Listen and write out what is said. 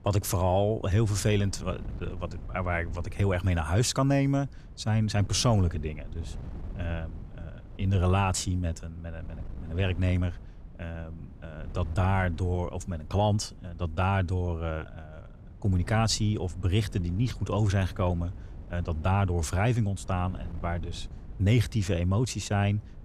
wat ik vooral heel vervelend, wat, waar, wat ik heel erg mee naar huis kan nemen, zijn, zijn persoonlijke dingen. Dus um, uh, in de relatie met een, met een, met een, met een werknemer. Um, uh, dat daardoor, of met een klant, uh, dat daardoor uh, communicatie of berichten die niet goed over zijn gekomen, uh, dat daardoor wrijving ontstaan. En waar dus negatieve emoties zijn.